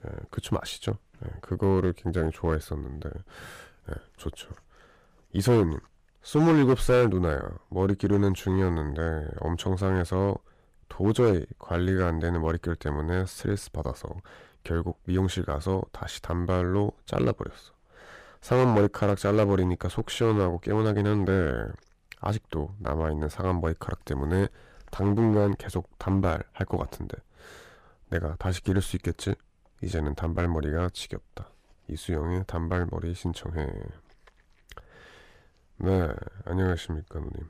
그춤 아시죠 예, 그거를 굉장히 좋아했었는데 예, 좋죠 이서윤님 27살 누나야 머리 기르는 중이었는데 엄청 상해서 도저히 관리가 안 되는 머릿결 때문에 스트레스 받아서 결국 미용실 가서 다시 단발로 잘라 버렸어 상한 머리카락 잘라 버리니까 속 시원하고 깨운하긴 한데 아직도 남아있는 상한 머리카락 때문에 당분간 계속 단발 할것 같은데 내가 다시 기를 수 있겠지? 이제는 단발 머리가 지겹다. 이수영의 단발 머리 신청해. 네 안녕하십니까, 누님.